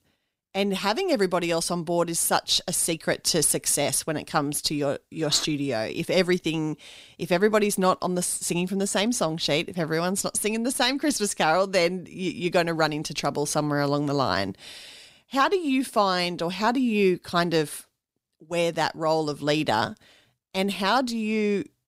And having everybody else on board is such a secret to success when it comes to your your studio. If everything, if everybody's not on the singing from the same song sheet, if everyone's not singing the same Christmas carol, then you, you're going to run into trouble somewhere along the line. How do you find, or how do you kind of? wear that role of leader and how do you